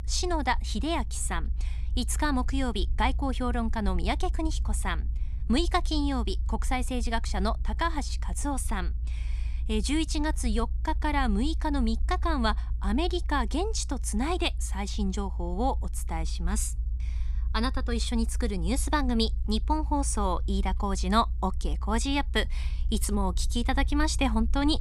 篠田秀明さん。5日木曜日、外交評論家の宮家邦彦さん。6日金曜日、国際政治学者の高橋和夫さん。11月4日から6日の3日間は、アメリカ現地とつないで最新情報をお伝えします。あなたと一緒に作るニュース番組、日本放送飯田浩二の OK 工事アップ。いつもお聞きいただきまして本当に